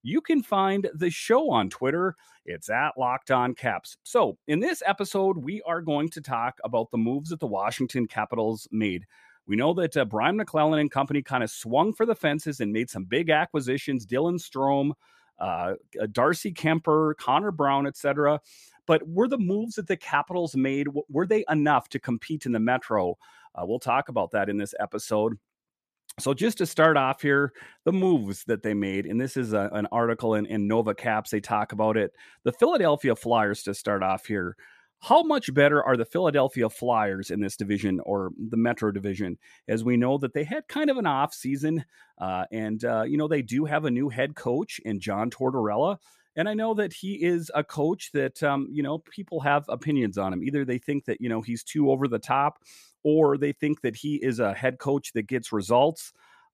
You can find the show on Twitter. It's at LockedOnCaps. So, in this episode, we are going to talk about the moves that the Washington Capitals made. We know that uh, Brian McClellan and company kind of swung for the fences and made some big acquisitions. Dylan Strom, uh, Darcy Kemper, Connor Brown, etc. But were the moves that the Capitals made, were they enough to compete in the Metro? Uh, we'll talk about that in this episode. So just to start off here, the moves that they made, and this is a, an article in, in Nova Caps, they talk about it. The Philadelphia Flyers, to start off here, how much better are the philadelphia flyers in this division or the metro division as we know that they had kind of an off season uh, and uh, you know they do have a new head coach and john tortorella and i know that he is a coach that um, you know people have opinions on him either they think that you know he's too over the top or they think that he is a head coach that gets results